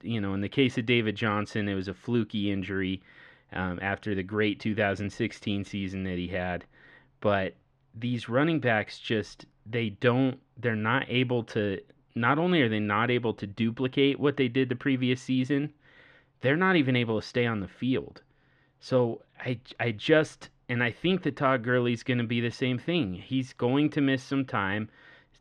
you know, in the case of David Johnson, it was a fluky injury um, after the great 2016 season that he had. But these running backs just they don't they're not able to not only are they not able to duplicate what they did the previous season, they're not even able to stay on the field. So i, I just and i think that Todd Gurley's going to be the same thing. He's going to miss some time